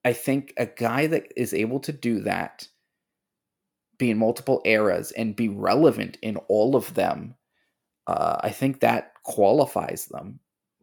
I think a guy that is able to do that, be in multiple eras and be relevant in all of them, uh, I think that qualifies them.